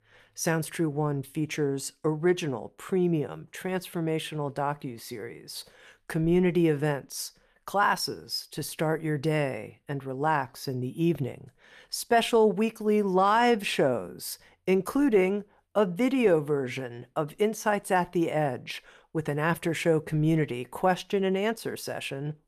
Sounds True 1 features original premium transformational docu series, community events, Classes to start your day and relax in the evening, special weekly live shows, including a video version of Insights at the Edge with an after show community question and answer session